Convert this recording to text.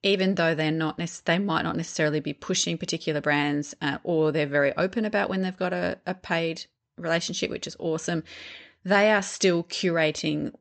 even though they're not, they might not necessarily be pushing particular brands, uh, or they're very open about when they've got a, a paid. Relationship, which is awesome, they are still curating